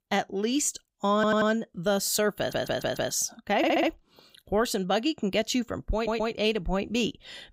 at least on the surface okay Horse and buggy can get you from point A to point B.